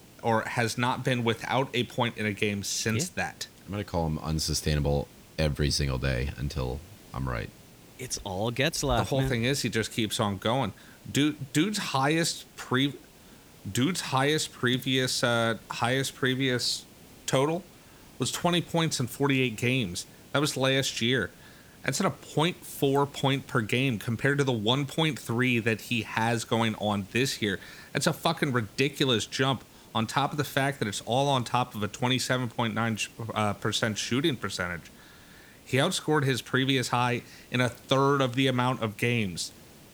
or has not been without a point in a game since yeah. that I'm gonna call him unsustainable every single day until I'm right it's all gets left the whole man. thing is he just keeps on going dude dude's highest pre dude's highest previous uh highest previous total was 20 points in 48 games that was last year. That's at a 0.4 point per game compared to the 1.3 that he has going on this year that's a fucking ridiculous jump on top of the fact that it's all on top of a 27.9% uh, shooting percentage he outscored his previous high in a third of the amount of games